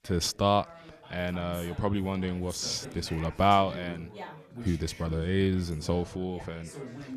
to start, and uh, you're probably wondering what's this all about and who this brother is, and so forth. And uh,